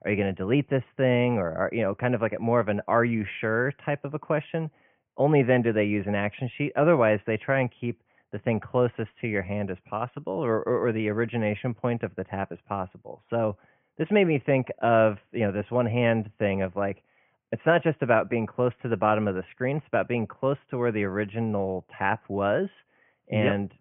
are you going to delete this thing? Or, are you know, kind of like more of an, are you sure type of a question? Only then do they use an action sheet. Otherwise, they try and keep the thing closest to your hand as possible or, or, or the origination point of the tap as possible. So, this made me think of, you know, this one hand thing of like it's not just about being close to the bottom of the screen, it's about being close to where the original tap was. And